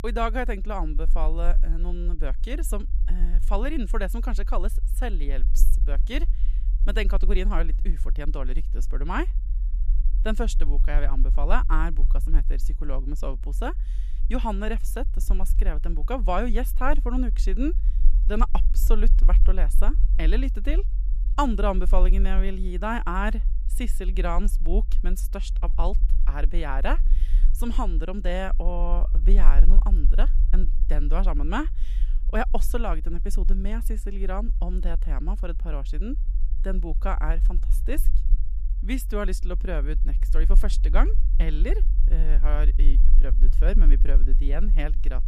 Og I dag har jeg tenkt å anbefale noen bøker som eh, faller innenfor det som kanskje kalles selvhjelpsbøker. Men den kategorien har jo litt ufortjent dårlig rykte, spør du meg. Den første boka jeg vil anbefale, er boka som heter 'Psykolog med sovepose'. Johanne Refseth, som har skrevet den boka, var jo gjest her for noen uker siden. Den er absolutt verdt å lese eller lytte til. Andre anbefalinger jeg vil gi deg, er Sissel Grans bok 'Mens størst av alt er begjæret', som handler om det å begjære noen andre enn den du er sammen med. Og jeg har også laget en episode med Sissel Gran om det temaet for et par år siden. Den boka er fantastisk. Hvis du har lyst til å prøve ut Next Story for første gang, eller eh, har prøvd ut før, men vi prøvde ut igjen, helt